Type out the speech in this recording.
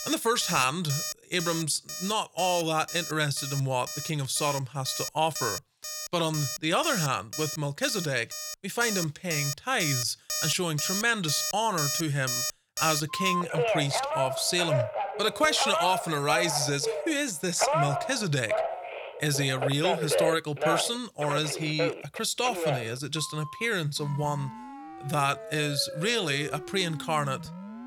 On the first hand, Abram's not all that interested in what the king of Sodom has to offer, but on the other hand, with Melchizedek, we find him paying tithes and showing tremendous honour to him as a king and priest of Salem. But a question that often arises is who is this Melchizedek? Is he a real historical person or is he a Christophany? Is it just an appearance of one that is really a pre incarnate